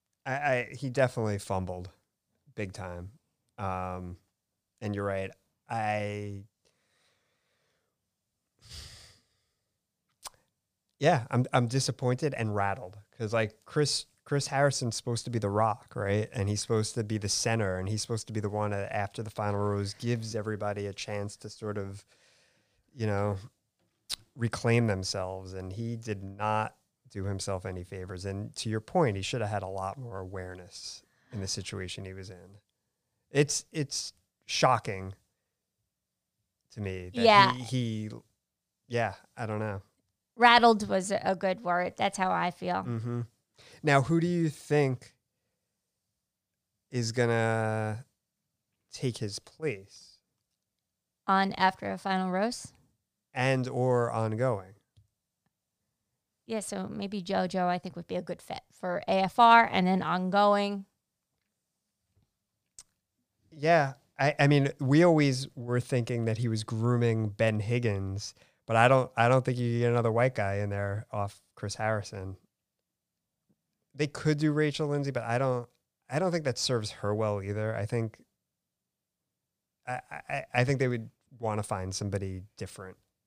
I, I he definitely fumbled big time, um, and you're right. I yeah, I'm I'm disappointed and rattled because like Chris Chris Harrison's supposed to be the rock, right? And he's supposed to be the center, and he's supposed to be the one that after the final rose gives everybody a chance to sort of. You know, reclaim themselves, and he did not do himself any favors. And to your point, he should have had a lot more awareness in the situation he was in. It's it's shocking to me that yeah. He, he, yeah, I don't know. Rattled was a good word. That's how I feel. Mm-hmm. Now, who do you think is gonna take his place on after a final rose? And or ongoing. Yeah, so maybe Jojo I think would be a good fit for AFR and then ongoing. Yeah. I, I mean, we always were thinking that he was grooming Ben Higgins, but I don't I don't think you get another white guy in there off Chris Harrison. They could do Rachel Lindsay, but I don't I don't think that serves her well either. I think I I, I think they would wanna find somebody different